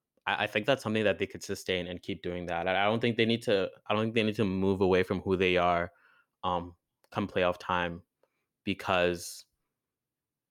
I, I think that's something that they could sustain and keep doing that i don't think they need to i don't think they need to move away from who they are um, come playoff time because